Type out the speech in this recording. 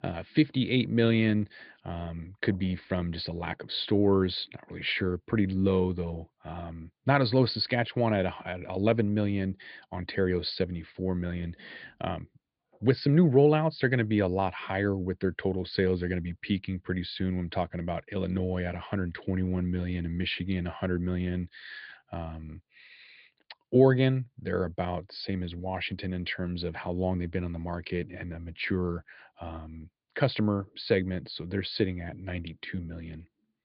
58 million, um, could be from just a lack of stores. Not really sure. Pretty low though. Um, not as low as Saskatchewan at, at 11 million, Ontario, 74 million. Um, with some new rollouts, they're going to be a lot higher with their total sales. They're going to be peaking pretty soon. I'm talking about Illinois at 121 million and Michigan 100 million. Um, Oregon, they're about same as Washington in terms of how long they've been on the market and a mature um, customer segment. So they're sitting at 92 million